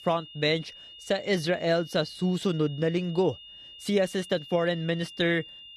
front bench sa Israel sa susunod na linggo. Si Assistant Foreign Minister